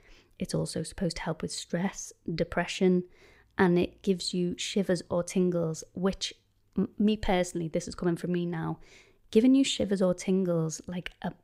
It's also supposed to help with stress, depression, and it gives you shivers or tingles, which, m- me personally, this is coming from me now, giving you shivers or tingles, like a